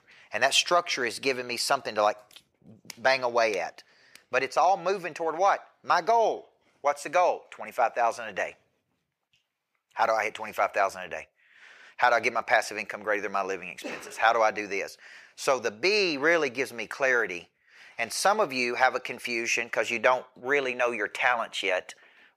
And that structure is giving me something to like bang away at. But it's all moving toward what? My goal. What's the goal? 25,000 a day. How do I hit 25,000 a day? How do I get my passive income greater than my living expenses? How do I do this? So the B really gives me clarity. And some of you have a confusion cuz you don't really know your talents yet